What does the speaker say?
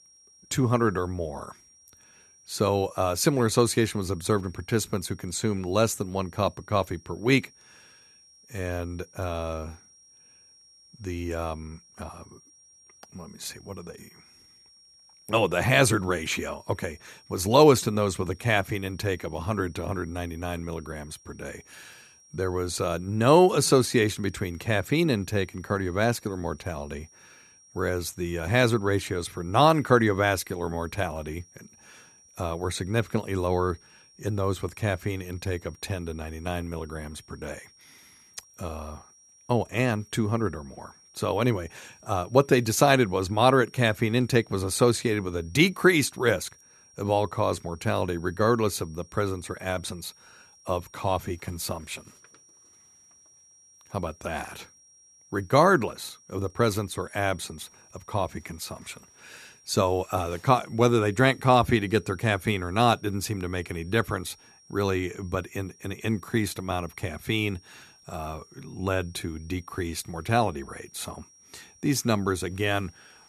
200 or more. So, a uh, similar association was observed in participants who consumed less than one cup of coffee per week. And,. Uh, the, um, uh, let me see, what are they? Oh, the hazard ratio, okay, was lowest in those with a caffeine intake of 100 to 199 milligrams per day. There was uh, no association between caffeine intake and cardiovascular mortality, whereas the uh, hazard ratios for non cardiovascular mortality uh, were significantly lower in those with caffeine intake of 10 to 99 milligrams per day. Uh, Oh, and 200 or more. So, anyway, uh, what they decided was moderate caffeine intake was associated with a decreased risk of all cause mortality, regardless of the presence or absence of coffee consumption. How about that? Regardless of the presence or absence of coffee consumption. So, uh, the co- whether they drank coffee to get their caffeine or not didn't seem to make any difference, really, but in, in an increased amount of caffeine. Uh, led to decreased mortality rates. So these numbers again